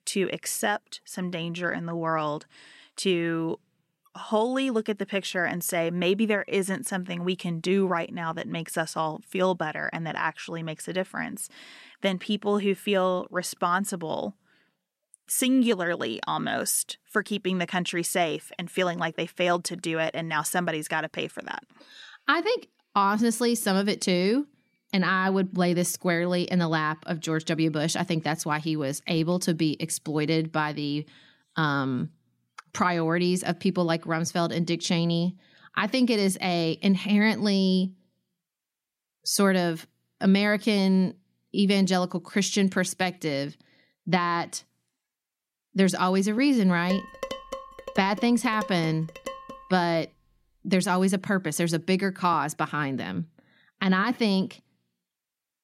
to accept some danger in the world to Wholly look at the picture and say, maybe there isn't something we can do right now that makes us all feel better and that actually makes a difference than people who feel responsible singularly almost for keeping the country safe and feeling like they failed to do it and now somebody's got to pay for that. I think, honestly, some of it too. And I would lay this squarely in the lap of George W. Bush. I think that's why he was able to be exploited by the, um, priorities of people like Rumsfeld and Dick Cheney. I think it is a inherently sort of American evangelical Christian perspective that there's always a reason, right? Bad things happen, but there's always a purpose, there's a bigger cause behind them. And I think